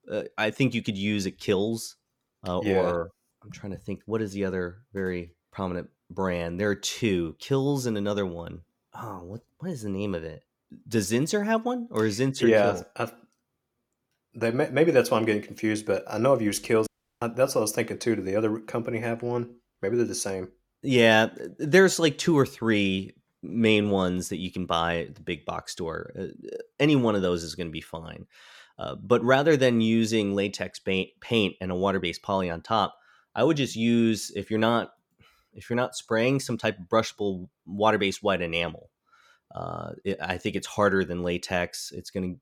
uh, I think you could use a kills uh, or yeah. I'm trying to think what is the other very prominent brand? There are two kills and another one. Oh, what, what is the name of it? Does Zinser have one or is Zinsser? Yeah. Kills? I, they, maybe that's why I'm getting confused, but I know I've used kills I, that's what I was thinking too. Do the other company have one? Maybe they're the same. Yeah. There's like two or three main ones that you can buy at the big box store. Uh, any one of those is going to be fine. Uh, but rather than using latex paint and a water-based poly on top, I would just use if you're not if you're not spraying some type of brushable water-based white enamel. Uh, it, I think it's harder than latex. It's going to